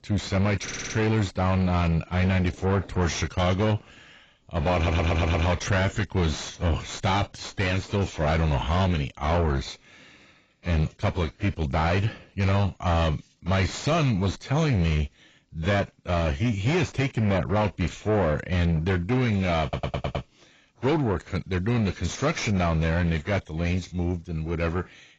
two semi-trailers down on i-94 towards chicago about how traffic was oh, stopped standstill for i don't know how many hours and a couple of people died you know uh, my son was telling me that uh, he he has taken that route before and they're doing uh road work they're doing the construction down there and they've got the lanes moved and whatever